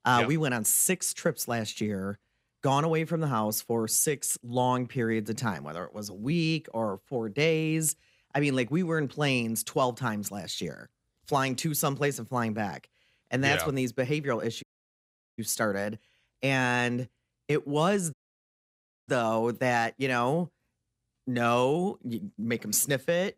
uh, yep. We went on six trips last year, gone away from the house for six long periods of time, whether it was a week or four days. I mean, like we were in planes 12 times last year, flying to someplace and flying back. And that's yeah. when these behavioral issues started. And it was, though, that, you know, no, you make him sniff it,